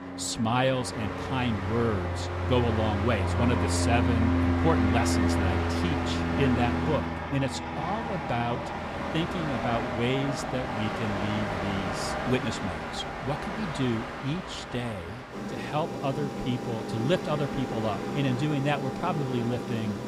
smiles and kind words go a long way. It's one of the seven important lessons that I teach in that book. And it's all about thinking about ways that we can leave these witness marks. What can we do each day? to help other people to lift other people up and in doing that we're probably lifting